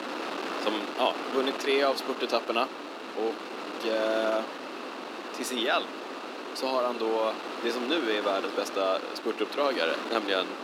Som, ja, ah, vunnit tre av spurtetapperna Och eh, till sin hjälp så har han då det som nu är världens bästa spurtuppdragare, nämligen